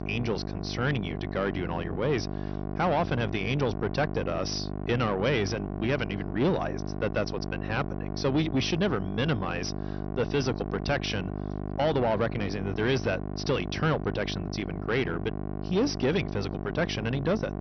angels concerning you to guard you in all your ways. How often have the angels protected us in our ways, and we haven't even realized that that's what's been happening? So we, we should never minimize the physical protection, all the while recognizing that there is that still eternal protection that's even greater. But He is giving physical protection, and He does that